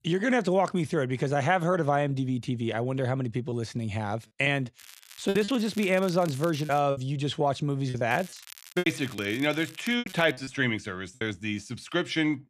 You're going to have to walk me through it because I have heard of IMDb TV. I wonder how many people listening have. And so this will just be Amazon's version of you just watch movies with ads. Basically, you know there's two types of streaming service. There's the subscription